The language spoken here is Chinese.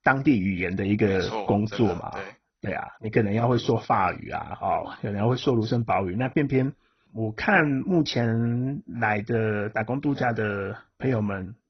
当地语言的一个工作嘛？对,对啊，你可能要会说法语啊，哦，可能要会说卢森堡语。那偏偏我看目前来的打工度假的朋友们